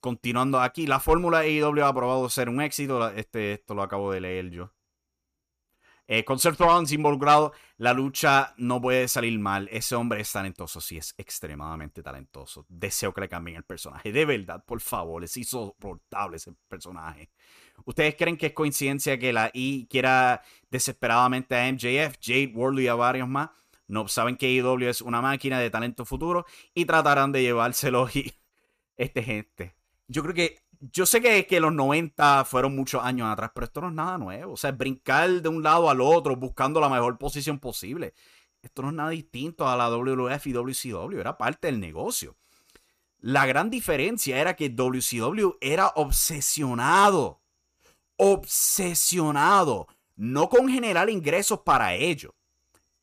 continuando aquí, la fórmula EW ha probado ser un éxito. Este, esto lo acabo de leer yo. Eh, Con Seth involucrado, la lucha no puede salir mal. Ese hombre es talentoso, sí es extremadamente talentoso. Deseo que le cambien el personaje. De verdad, por favor, es insoportable ese personaje. ¿Ustedes creen que es coincidencia que la I quiera desesperadamente a MJF, Jade World y a varios más? No, saben que IW es una máquina de talento futuro y tratarán de llevárselo a este gente. Yo creo que, yo sé que, que los 90 fueron muchos años atrás, pero esto no es nada nuevo. O sea, brincar de un lado al otro buscando la mejor posición posible. Esto no es nada distinto a la WWF y WCW, era parte del negocio. La gran diferencia era que WCW era obsesionado, obsesionado, no con generar ingresos para ellos.